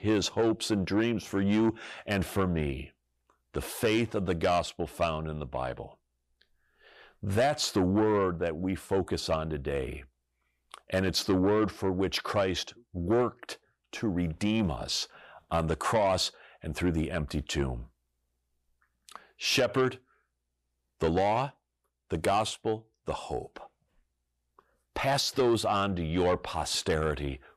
His hopes and dreams for you and for me. The faith of the gospel found in the Bible. That's the word that we focus on today. And it's the word for which Christ worked to redeem us on the cross and through the empty tomb. Shepherd, the law, the gospel, the hope. Pass those on to your posterity